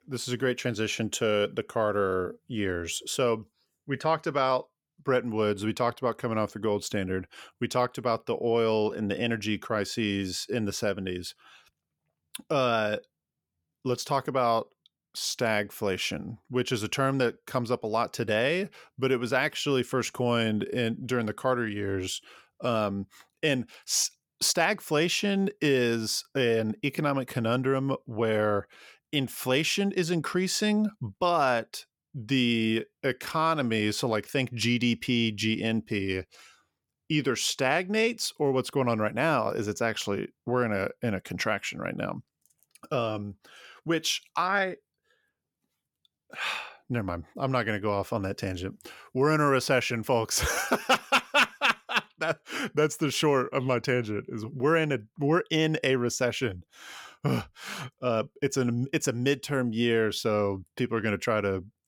this is a great transition to the Carter years. So, we talked about Bretton Woods, we talked about coming off the gold standard. We talked about the oil and the energy crises in the 70s. Uh, let's talk about stagflation, which is a term that comes up a lot today, but it was actually first coined in during the Carter years um and st- Stagflation is an economic conundrum where inflation is increasing, but the economy—so, like, think GDP, GNP—either stagnates, or what's going on right now is it's actually we're in a in a contraction right now. Um, which I—never mind. I'm not going to go off on that tangent. We're in a recession, folks. That, that's the short of my tangent. Is we're in a we're in a recession. Uh, it's an it's a midterm year, so people are going to try to